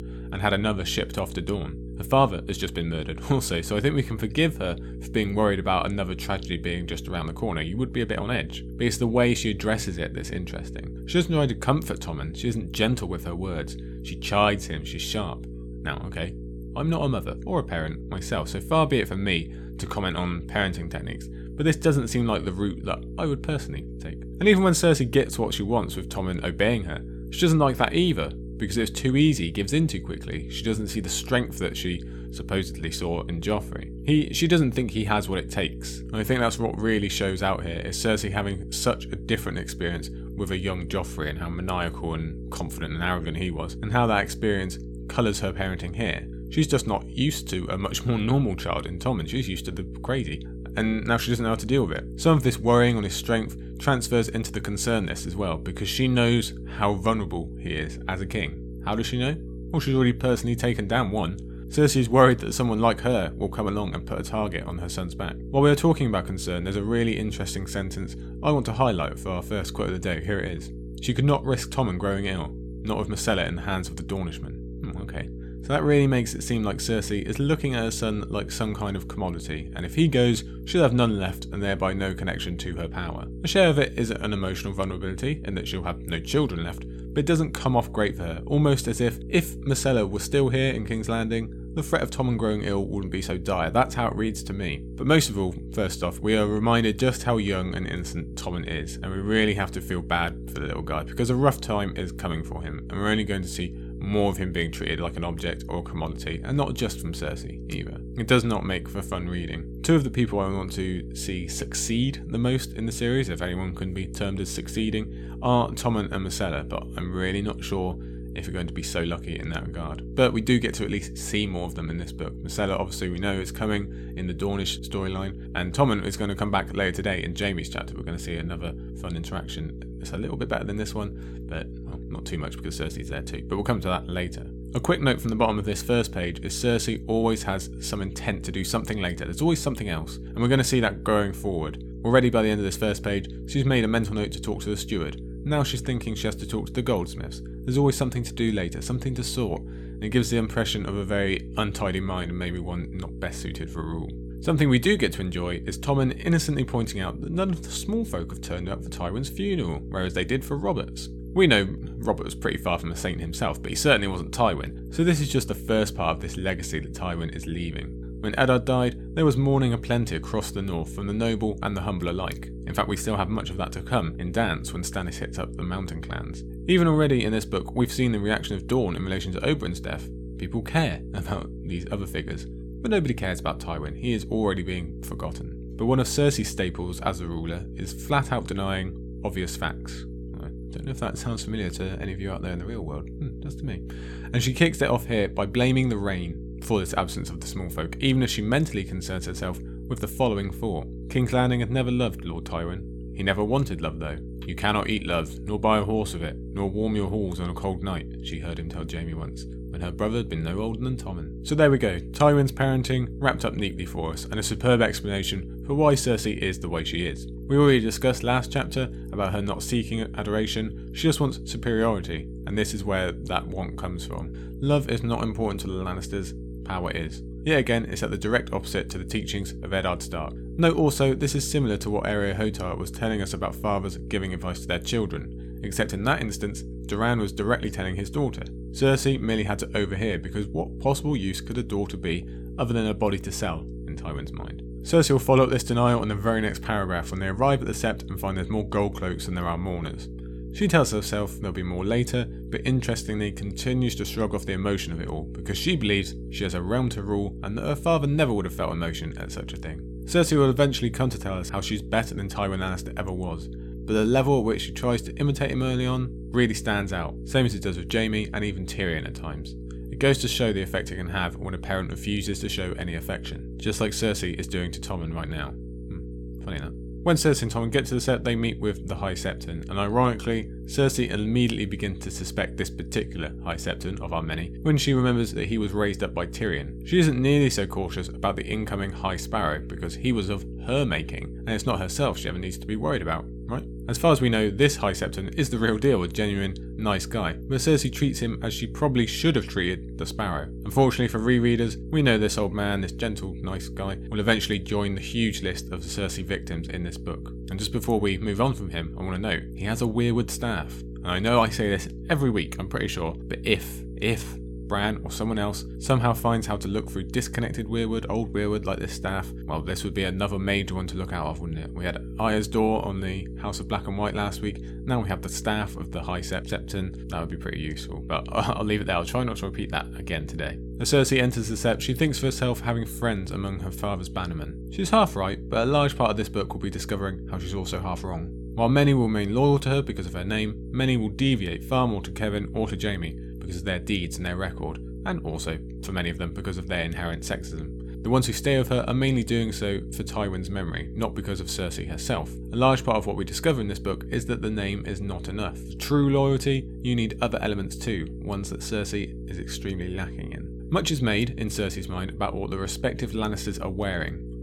and had another shipped off to Dawn. Her father has just been murdered, also, so I think we can forgive her for being worried about another tragedy being just around the corner. You would be a bit on edge. But it's the way she addresses it that's interesting. She doesn't try to comfort Tommen, she isn't gentle with her words, she chides him, she's sharp. Now, okay. I'm not a mother or a parent myself, so far be it from me to comment on parenting techniques. But this doesn't seem like the route that I would personally take. And even when Cersei gets what she wants with Tommen obeying her, she doesn't like that either because it's too easy, gives in too quickly. She doesn't see the strength that she supposedly saw in Joffrey. He she doesn't think he has what it takes. And I think that's what really shows out here is Cersei having such a different experience with a young Joffrey and how maniacal and confident and arrogant he was and how that experience Colours her parenting here. She's just not used to a much more normal child in Tommen. She's used to the crazy, and now she doesn't know how to deal with it. Some of this worrying on his strength transfers into the concern list as well, because she knows how vulnerable he is as a king. How does she know? Well, she's already personally taken down one. Cersei so is worried that someone like her will come along and put a target on her son's back. While we are talking about concern, there's a really interesting sentence I want to highlight for our first quote of the day. Here it is She could not risk Tommen growing ill, not with Marcella in the hands of the Dornishmen. Okay, so that really makes it seem like Cersei is looking at her son like some kind of commodity, and if he goes, she'll have none left, and thereby no connection to her power. A share of it is an emotional vulnerability in that she'll have no children left, but it doesn't come off great for her, almost as if if Marcella were still here in King's Landing, the threat of Tommen growing ill wouldn't be so dire. That's how it reads to me. But most of all, first off, we are reminded just how young and innocent Tommen is, and we really have to feel bad for the little guy because a rough time is coming for him, and we're only going to see more of him being treated like an object or a commodity, and not just from Cersei either. It does not make for fun reading. Two of the people I want to see succeed the most in the series, if anyone can be termed as succeeding, are Tommen and Myrcella, but I'm really not sure... If you're going to be so lucky in that regard, but we do get to at least see more of them in this book. Marcela, obviously, we know it's coming in the Dornish storyline, and Tommen is going to come back later today in Jamie's chapter. We're going to see another fun interaction. It's a little bit better than this one, but well, not too much because Cersei's there too. But we'll come to that later. A quick note from the bottom of this first page is Cersei always has some intent to do something later. There's always something else, and we're going to see that going forward. Already by the end of this first page, she's made a mental note to talk to the steward. Now she's thinking she has to talk to the goldsmiths. There's always something to do later, something to sort, and it gives the impression of a very untidy mind and maybe one not best suited for rule. Something we do get to enjoy is Tommen innocently pointing out that none of the small folk have turned up for Tywin's funeral, whereas they did for Robert's. We know Robert was pretty far from a saint himself, but he certainly wasn't Tywin. So this is just the first part of this legacy that Tywin is leaving. When Edard died, there was mourning aplenty across the north, from the noble and the humble alike. In fact, we still have much of that to come in dance when Stannis hits up the Mountain clans. Even already in this book, we've seen the reaction of dawn in relation to Oberyn's death. People care about these other figures, but nobody cares about Tywin. He is already being forgotten. But one of Cersei's staples as a ruler is flat-out denying obvious facts. I don't know if that sounds familiar to any of you out there in the real world. Hmm, does to me, and she kicks it off here by blaming the rain. For this absence of the small folk, even as she mentally concerns herself with the following thought King Landing had never loved Lord Tyrone. He never wanted love, though. You cannot eat love, nor buy a horse of it, nor warm your halls on a cold night, she heard him tell Jamie once, when her brother had been no older than Tommen. So there we go, Tyrone's parenting wrapped up neatly for us, and a superb explanation for why Cersei is the way she is. We already discussed last chapter about her not seeking adoration, she just wants superiority, and this is where that want comes from. Love is not important to the Lannisters. How it is. Yet again, it's at the direct opposite to the teachings of Edard Stark. Note also, this is similar to what Area Hotar was telling us about fathers giving advice to their children, except in that instance, Duran was directly telling his daughter. Cersei merely had to overhear because what possible use could a daughter be other than a body to sell, in Tywin's mind? Cersei will follow up this denial in the very next paragraph when they arrive at the sept and find there's more gold cloaks than there are mourners. She tells herself there'll be more later, but interestingly continues to shrug off the emotion of it all because she believes she has a realm to rule and that her father never would have felt emotion at such a thing. Cersei will eventually come to tell us how she's better than Tywin Lannister ever was, but the level at which she tries to imitate him early on really stands out, same as it does with Jamie and even Tyrion at times. It goes to show the effect it can have when a parent refuses to show any affection, just like Cersei is doing to Tommen right now. Hmm, funny enough. When Cersei and Tom get to the set, they meet with the High Septon, and ironically, Cersei immediately begins to suspect this particular High Septon of our many when she remembers that he was raised up by Tyrion. She isn't nearly so cautious about the incoming High Sparrow because he was of her making, and it's not herself she ever needs to be worried about. Right. As far as we know, this High Septon is the real deal—a genuine nice guy. But Cersei treats him as she probably should have treated the sparrow. Unfortunately for re-readers, we know this old man, this gentle nice guy, will eventually join the huge list of the Cersei victims in this book. And just before we move on from him, I want to note he has a weirwood staff. And I know I say this every week—I'm pretty sure—but if, if bran or someone else somehow finds how to look through disconnected weirwood old weirwood like this staff well this would be another major one to look out of wouldn't it we had Aya's door on the house of black and white last week now we have the staff of the high septon that would be pretty useful but i'll leave it there i'll try not to repeat that again today as cersei enters the sept she thinks of herself having friends among her father's bannermen she's half right but a large part of this book will be discovering how she's also half wrong while many will remain loyal to her because of her name many will deviate far more to kevin or to jamie because of their deeds and their record and also for many of them because of their inherent sexism. The ones who stay with her are mainly doing so for Tywin's memory, not because of Cersei herself. A large part of what we discover in this book is that the name is not enough. For true loyalty, you need other elements too, ones that Cersei is extremely lacking in. Much is made in Cersei's mind about what the respective Lannisters are wearing.